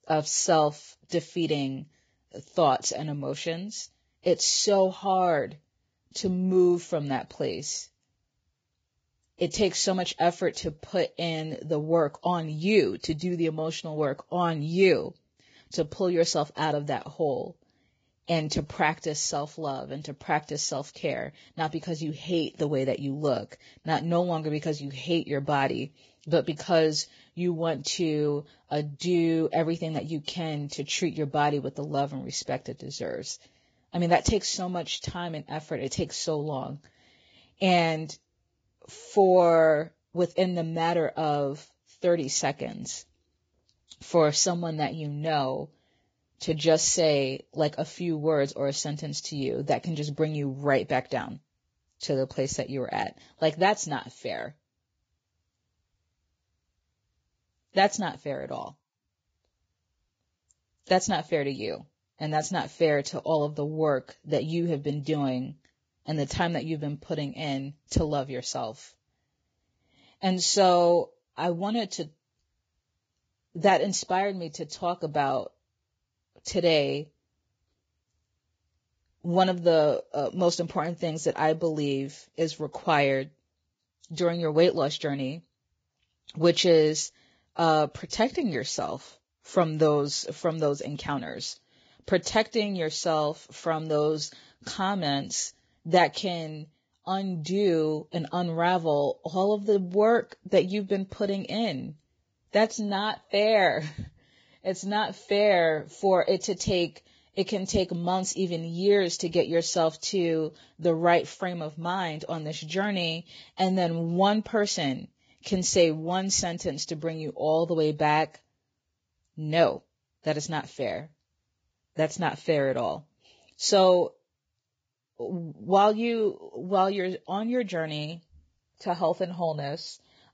of self defeating thoughts and emotions. It's so hard. To move from that place, it takes so much effort to put in the work on you, to do the emotional work on you, to pull yourself out of that hole and to practice self love and to practice self care. Not because you hate the way that you look, not no longer because you hate your body, but because you want to uh, do everything that you can to treat your body with the love and respect it deserves. I mean, that takes so much time and effort. It takes so long. And for within the matter of 30 seconds, for someone that you know to just say like a few words or a sentence to you that can just bring you right back down to the place that you were at, like that's not fair. That's not fair at all. That's not fair to you. And that's not fair to all of the work that you have been doing, and the time that you've been putting in to love yourself. And so, I wanted to—that inspired me to talk about today. One of the uh, most important things that I believe is required during your weight loss journey, which is uh, protecting yourself from those from those encounters. Protecting yourself from those comments that can undo and unravel all of the work that you've been putting in. That's not fair. It's not fair for it to take, it can take months, even years to get yourself to the right frame of mind on this journey. And then one person can say one sentence to bring you all the way back. No, that is not fair. That's not fair at all. So, while, you, while you're on your journey to health and wholeness,